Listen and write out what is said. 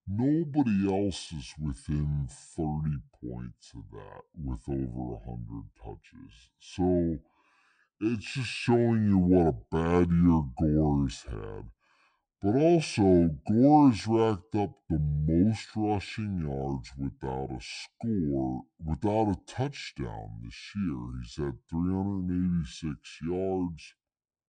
Nobody else is within 30 points of that with over 100 touches. So it's just showing you what a bad year Gore has had. But also, Gore has racked up the most rushing yards without a score, without a touchdown this year. He's had 386 yards,